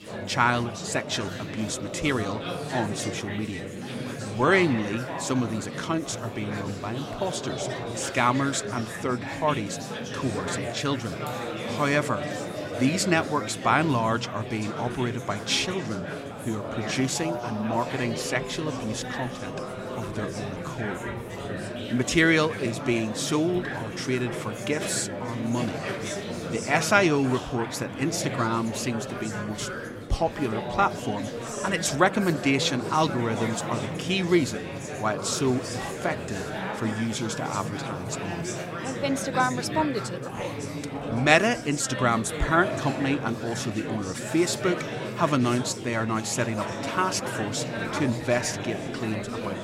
child sexual abuse material on social media. Worryingly, some of these accounts are being run by imposters, scammers, and third parties coercing children. However, these networks, by and large, are being operated by children who are producing and marketing sexual abuse content of their own accord. The material is being sold or traded for gifts or money. The SIO reports that Instagram seems to be the most. Popular platform and its recommendation algorithms are the key reason why it's so effective for users to advertise on. Have Instagram responded to the report? Meta, Instagram's parent company and also the owner of Facebook, have announced they are now setting up a task force to investigate the claims about